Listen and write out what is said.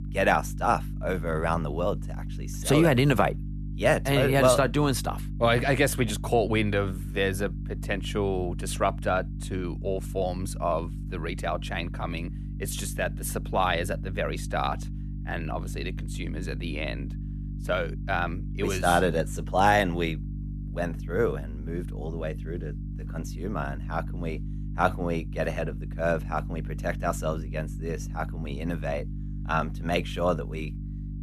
get our stuff over around the world to actually sell so you it. had to innovate yeah to, And you had well, to start doing stuff well I, I guess we just caught wind of there's a potential disruptor to all forms of the retail chain coming it's just that the supply is at the very start and obviously the consumers at the end so um it we was we started at supply and we went through and moved all the way through to the consumer and how can we how can we get ahead of the curve? How can we protect ourselves against this? How can we innovate um, to make sure that we